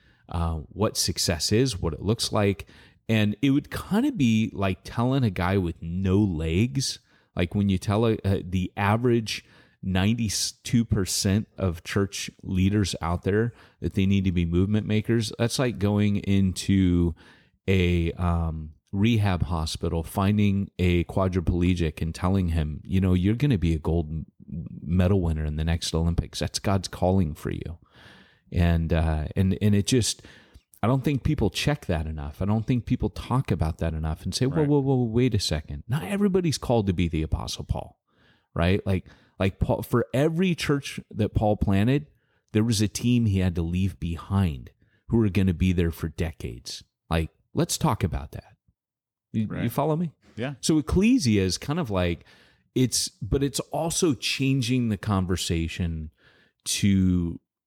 uh, what success is, what it looks like. And it would kind of be like telling a guy with no legs, like when you tell a, a, the average ninety-two percent of church leaders out there that they need to be movement makers. That's like going into a um, rehab hospital finding a quadriplegic and telling him you know you're going to be a gold medal winner in the next olympics that's god's calling for you and uh and and it just i don't think people check that enough i don't think people talk about that enough and say right. well, well, well wait a second not everybody's called to be the apostle paul right like like paul, for every church that paul planted there was a team he had to leave behind who were going to be there for decades like let's talk about that you right. follow me? Yeah. So, Ecclesia is kind of like it's, but it's also changing the conversation to uh,